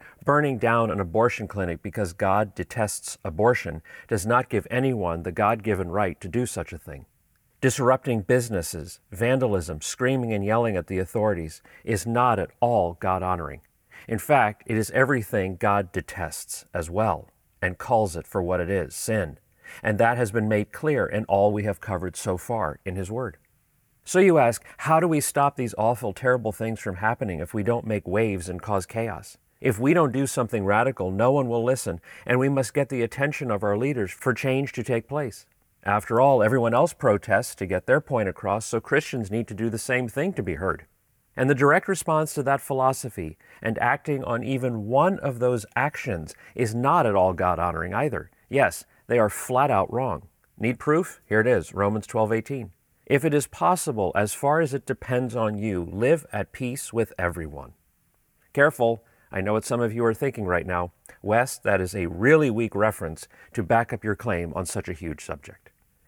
burning down an abortion clinic because God detests abortion does not give anyone the God given right to do such a thing. Disrupting businesses, vandalism, screaming and yelling at the authorities is not at all God honoring. In fact, it is everything God detests as well and calls it for what it is sin. And that has been made clear in all we have covered so far in His Word. So you ask, how do we stop these awful terrible things from happening if we don't make waves and cause chaos? If we don't do something radical, no one will listen, and we must get the attention of our leaders for change to take place. After all, everyone else protests to get their point across, so Christians need to do the same thing to be heard. And the direct response to that philosophy and acting on even one of those actions is not at all God-honoring either. Yes, they are flat out wrong. Need proof? Here it is. Romans 12:18. If it is possible as far as it depends on you live at peace with everyone. Careful, I know what some of you are thinking right now. West, that is a really weak reference to back up your claim on such a huge subject.